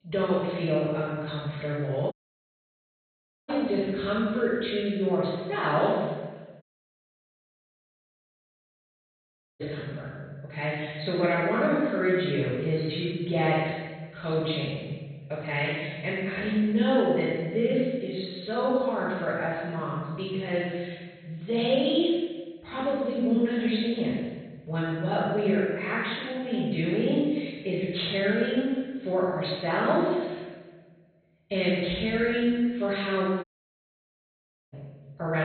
don't feel uncomfortable. causing discomfort to yourself discomfort. Okay. So, what I want to encourage you is to get coaching. Okay. And I know that this is so hard for us moms because. They probably won't understand when what we are actually doing is caring for ourselves and caring for how